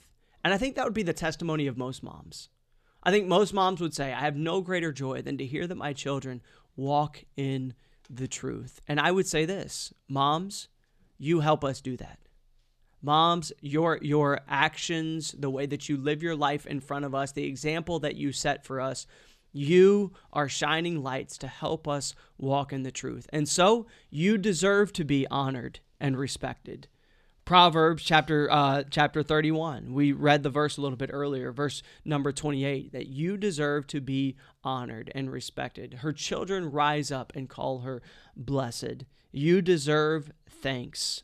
and i think that would be the testimony of most moms i think most moms would say i have no greater joy than to hear that my children walk in the truth and i would say this moms you help us do that moms, your your actions, the way that you live your life in front of us, the example that you set for us, you are shining lights to help us walk in the truth. And so you deserve to be honored and respected. Proverbs chapter uh, chapter 31. we read the verse a little bit earlier, verse number 28 that you deserve to be honored and respected. Her children rise up and call her blessed. You deserve thanks.